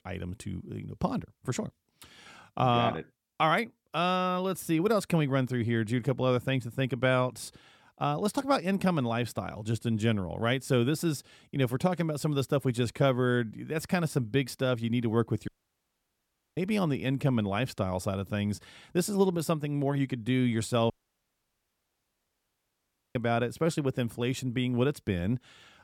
item to you know ponder for sure uh, Got it. all right uh, let's see what else can we run through here Jude a couple other things to think about. Uh, let's talk about income and lifestyle, just in general, right? So this is, you know, if we're talking about some of the stuff we just covered, that's kind of some big stuff you need to work with your maybe on the income and lifestyle side of things, this is a little bit something more you could do yourself. thinking about it, especially with inflation being what it's been.